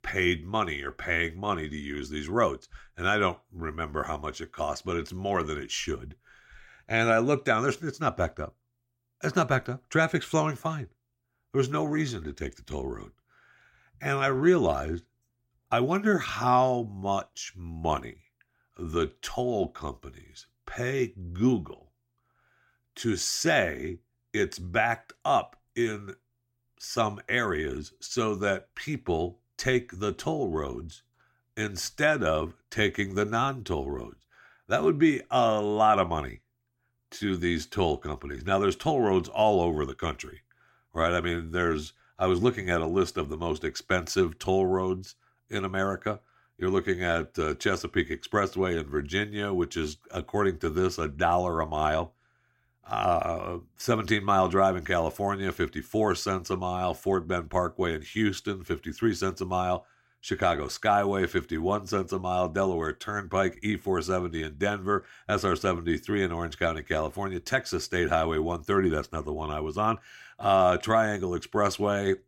paid money or paying money to use these roads. And I don't remember how much it costs, but it's more than it should. And I look down, there's, it's not backed up. It's not backed up. Traffic's flowing fine. There's no reason to take the toll road. And I realized. I wonder how much money the toll companies pay Google to say it's backed up in some areas so that people take the toll roads instead of taking the non-toll roads that would be a lot of money to these toll companies now there's toll roads all over the country right i mean there's i was looking at a list of the most expensive toll roads in America, you're looking at uh, Chesapeake Expressway in Virginia, which is, according to this, a dollar a mile. Uh, 17 mile drive in California, 54 cents a mile. Fort Bend Parkway in Houston, 53 cents a mile. Chicago Skyway, 51 cents a mile. Delaware Turnpike, E470 in Denver. SR73 in Orange County, California. Texas State Highway 130. That's not the one I was on. Uh, Triangle Expressway,